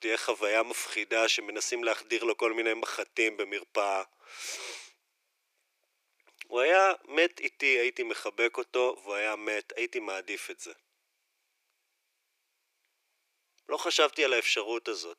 תהיה חוויה מפחידה שמנסים להחדיר לו כל מיני מחטים במרפאה. הוא היה מת איתי, הייתי מחבק אותו, והוא היה מת, הייתי מעדיף את זה. לא חשבתי על האפשרות